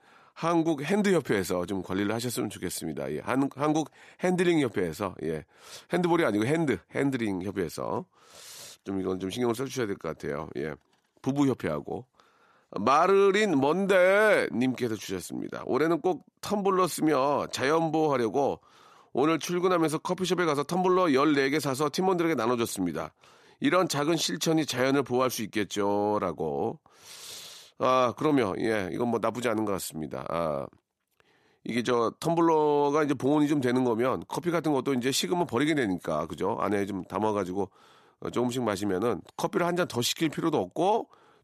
한국 핸드 협회에서 좀 관리를 하셨으면 좋겠습니다. 예. 한, 한국 핸드링 협회에서 예. 핸드볼이 아니고 핸드 핸드링 협회에서 좀 이건 좀 신경을 써주셔야 될것 같아요. 예. 부부 협회하고. 마르린 먼데님께서 주셨습니다. 올해는 꼭 텀블러 쓰며 자연 보호하려고 오늘 출근하면서 커피숍에 가서 텀블러 14개 사서 팀원들에게 나눠줬습니다. 이런 작은 실천이 자연을 보호할 수 있겠죠. 라고. 아, 그러면 예, 이건 뭐 나쁘지 않은 것 같습니다. 아, 이게 저 텀블러가 이제 봉온이 좀 되는 거면 커피 같은 것도 이제 식으면 버리게 되니까. 그죠? 안에 좀 담아가지고 조금씩 마시면은 커피를 한잔더 시킬 필요도 없고